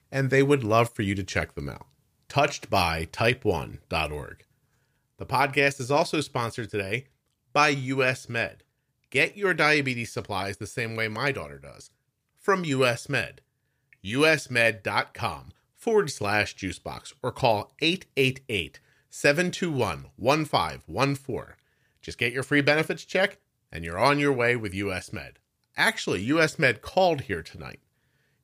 and they would love for you to check them out. Touched Touchedbytype1.org. The podcast is also sponsored today by US Med. Get your diabetes supplies the same way my daughter does. From US Med. USmed.com forward slash juice box or call 888 721 1514. Just get your free benefits check and you're on your way with US Med. Actually, US Med called here tonight.